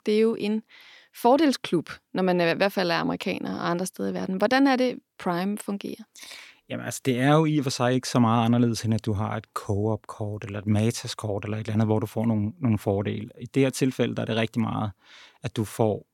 det er jo en fordelsklub, når man i hvert fald er amerikaner og andre steder i verden. Hvordan er det, Prime fungerer? Jamen altså, det er jo i og for sig ikke så meget anderledes, end at du har et co-op-kort eller et mataskort eller et eller andet, hvor du får nogle, nogle fordele. I det her tilfælde der er det rigtig meget, at du får